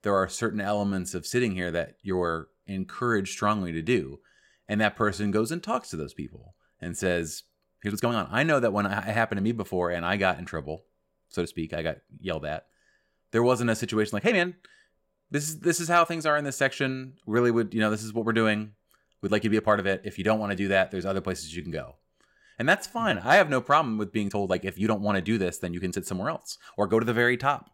there are certain elements of sitting here that you're encouraged strongly to do. And that person goes and talks to those people and says, Here's what's going on. I know that when I, it happened to me before and I got in trouble, so to speak, I got yelled at. There wasn't a situation like, "Hey man, this is this is how things are in this section. We really would you know? This is what we're doing. We'd like you to be a part of it. If you don't want to do that, there's other places you can go, and that's fine. Mm-hmm. I have no problem with being told like, if you don't want to do this, then you can sit somewhere else or go to the very top